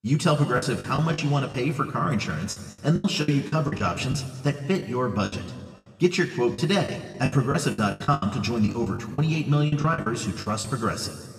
You tell Progressive how much you want to pay for car insurance, and they'll show you coverage options that fit your budget. Get your quote today at progressive.com to join the over 28 million drivers who trust Progressive.